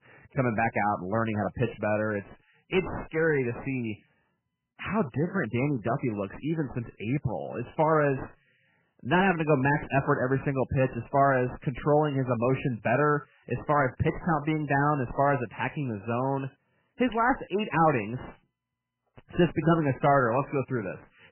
coming back out and learning how to pitch better. It's It's scary to see how different Danny Duffy looks even since April, as far as not having to go max effort every single pitch, as far as controlling his emotion better, as far as pitch count being down, as far as attacking the zone. His last eight outings. Since becoming a starter, let's go through this.